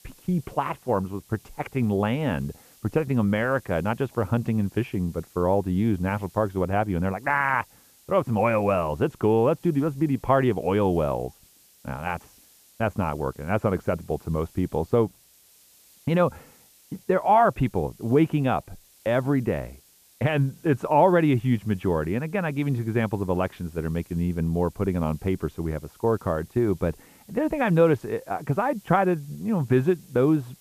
key platforms was protecting land, protecting America, not just for hunting and fishing, but for all to use, national parks, and what have you. And they're like, nah. Throw up some oil wells. It's cool. Let's do the, let's be the party of oil wells. Now, that's, that's not working. That's unacceptable to most people. So, you know, there are people waking up every day, and it's already a huge majority. And again, I give you examples of elections that are making even more, putting it on paper so we have a scorecard too. But the other thing I've noticed, because I try to, you know, visit those